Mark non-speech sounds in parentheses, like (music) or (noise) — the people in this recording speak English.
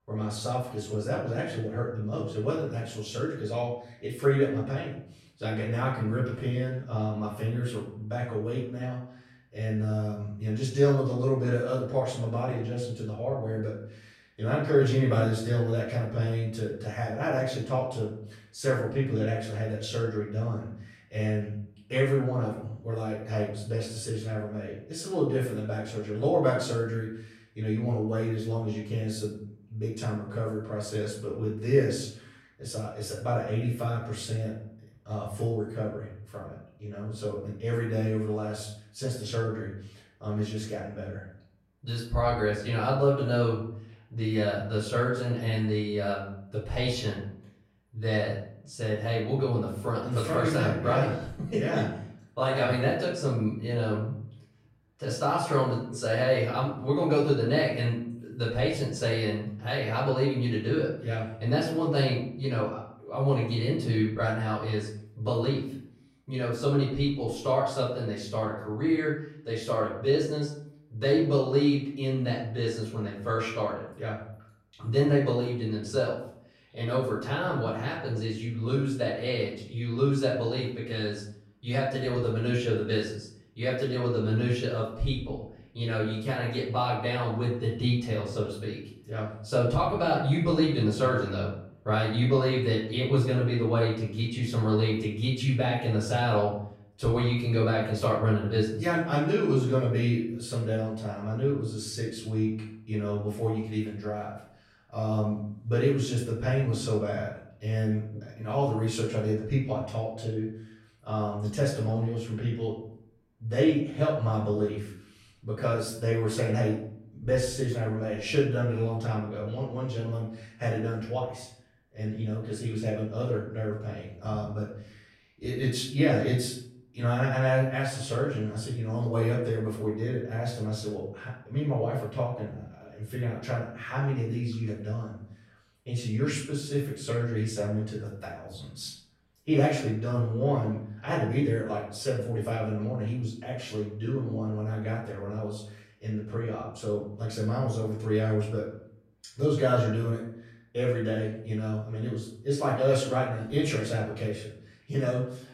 where my esophagus was that was actually what hurt the most it wasn't actual surgery because all it freed up my pain so i get now i can grip a pen uh, my fingers are back awake now and um, you know just dealing with a little bit of other parts of my body adjusting to the hardware but you know i encourage anybody that's dealing with that kind of pain to to have it i'd actually talked to several people that actually had that surgery done and Every one of them were like, hey, it was the best decision I ever made. It's a little different than back surgery. Lower back surgery, you know, you want to wait as long as you can. It's a big time recovery process. But with this, it's a, it's about an eighty uh, five percent full recovery from it, you know. So and every day over the last since the surgery, um, has just gotten better. Just progress. You know, I'd love to know the uh the surgeon and the um, the patient that Said, hey, we'll go in the front in the for front the first time. Neck. Right. Yeah. (laughs) yeah. Like, yeah. I mean, that took some, you know, testosterone to say, hey, I'm, we're going to go through the neck. And the patient saying, hey, I believe in you to do it. Yeah. And that's one thing, you know, I want to get into right now is belief. You know, so many people start something, they start a career, they start a business. They believed in that business when they first started. Yeah. Then they believed in themselves. And over time what happens is you lose that edge, you lose that belief because you have to deal with the minutia of the business. You have to deal with the minutia of people. You know, you kind of get bogged down with the details, so to speak. Yeah. So talk about you believed in the surgeon though, right? You believed that it was going to be the way to get you some relief, to get you back in the saddle to where you can go back and start running a business. Yeah, I, I knew it was going to be some downtime. I knew it was a 6 week, you know, before you could even drive. Um but it was just the pain was so bad and in all the research i did the people i talked to um, the testimonials from people they helped my belief because they were saying hey best decision i ever made i should have done it a long time ago one, one gentleman had it done twice and you know because he was having other nerve pain um, but it, it's yeah it's you know and I, and I asked the surgeon i said you know on the way up there before he did it i asked him i said well how, me and my wife are talking uh, and figuring out trying to, how many of these you have done and so your specific surgery, he said, I'm into the thousands. He He'd actually done one. I had to be there at like seven forty-five in the morning. He was actually doing one when I got there. When I was in the pre-op. So, like I said, mine was over three hours. But those guys are doing it every day. You know, I mean, it was it's like us writing an insurance application. You know,